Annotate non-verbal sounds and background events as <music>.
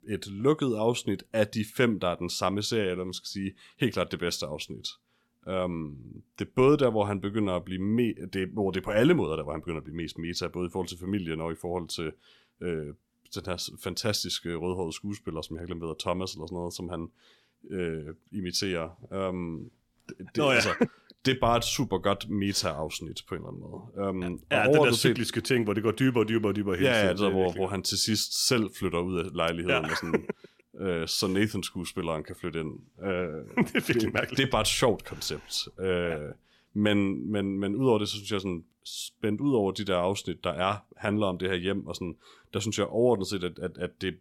et lukket afsnit af de fem, der er den samme serie, eller man skal sige, helt klart det bedste afsnit. Um, det er både der, hvor han begynder at blive, me- det, er, hvor det er på alle måder, der, hvor han begynder at blive mest meta, både i forhold til familien, og i forhold til øh, den her fantastiske rødhårede skuespiller, som jeg har glemt, hedder Thomas, eller sådan noget, som han øh, imiterer. Um, det, det, Nå ja. altså. Det er bare et super godt meta-afsnit på en eller anden måde. Um, ja, ja og over- det der cykliske ting, hvor det går dybere og dybere og dybere hele tiden. Ja, sygt, der, hvor, hvor han til sidst selv flytter ud af lejligheden, ja. <laughs> så uh, Nathan-skuespilleren kan flytte ind. Uh, <laughs> det er virkelig mærkeligt. Det, det er bare et sjovt koncept. Uh, ja. men, men, men ud over det, så synes jeg, sådan spændt ud over de der afsnit, der er, handler om det her hjem, og sådan der synes jeg overordnet set, at, at, at det er